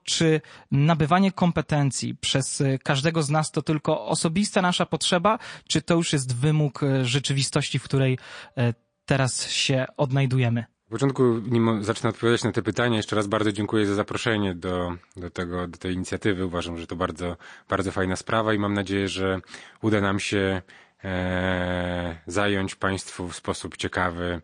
czy nabywanie kompetencji przez każdego z nas to tylko osobista nasza potrzeba, czy to już jest wymóg rzeczywistości, w której teraz się odnajdujemy. Na początku, nim zacznę odpowiadać na te pytania. Jeszcze raz bardzo dziękuję za zaproszenie do, do, tego, do tej inicjatywy. Uważam, że to bardzo, bardzo fajna sprawa i mam nadzieję, że uda nam się e, zająć Państwu w sposób ciekawy